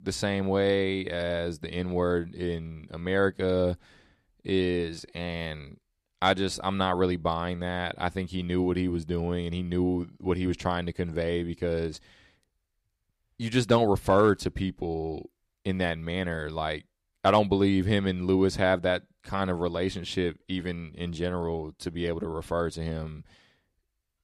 the same way as the N word in America is. And I just, I'm not really buying that. I think he knew what he was doing and he knew what he was trying to convey because you just don't refer to people in that manner. Like, I don't believe him and Lewis have that kind of relationship, even in general, to be able to refer to him